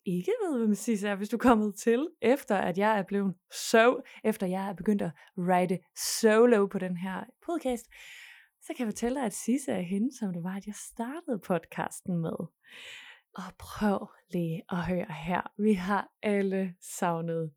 ikke ved, hvem Sisse er, hvis du er kommet til, efter at jeg er blevet så, so, efter jeg er begyndt at write solo på den her podcast, så kan jeg fortælle dig, at Sisse er hende, som det var, at jeg startede podcasten med. Og prøv lige at høre her, vi har alle savnet